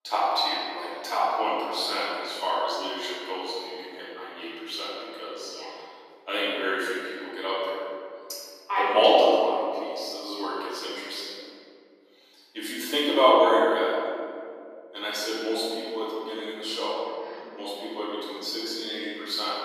top tier like top 1% as far as leadership goes if you can hit 98% because yeah. i think very few people get up there the I'm... multiplying piece this is where it gets interesting if you think mm-hmm. about where you're at and i said most people at the beginning of the show mm-hmm. most people are between 60 and 80% mm-hmm.